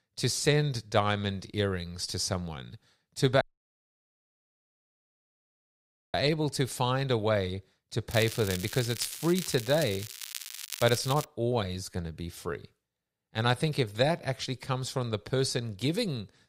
to send diamond earrings to someone, to be able to find a way to pay for them because it's free today, but it's not always going to be free and i think if that actually comes from the person giving